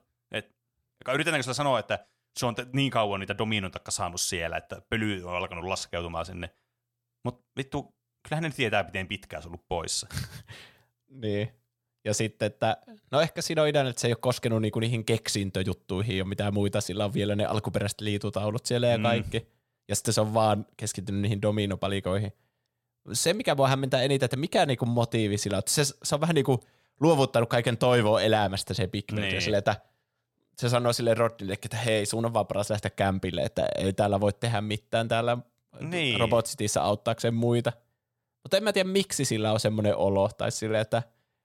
yritetäänkö sanoa, että se on t- niin kauan niitä takka saanut siellä, että pöly on alkanut laskeutumaan sinne. Mutta vittu, kyllähän ne tietää, miten pitkään se on ollut poissa. niin. Ja sitten, että no ehkä siinä on idän, että se ei ole koskenut niinku niihin keksintöjuttuihin ja mitään muita, sillä on vielä ne alkuperäiset liitutaulut siellä ja kaikki. Mm. Ja sitten se on vaan keskittynyt niihin dominopalikoihin. Se, mikä voi hämmentää eniten, että mikä niinku motiivi sillä on, se, se on vähän niin kuin luovuttanut kaiken toivoa elämästä se Big niin. Sille, että se sanoi sille Roddille, että hei, sun on vaan paras lähteä kämpille, että ei täällä voi tehdä mitään täällä niin. Robot Citysä auttaakseen muita. Mutta en mä tiedä, miksi sillä on semmoinen olo, tai sille, että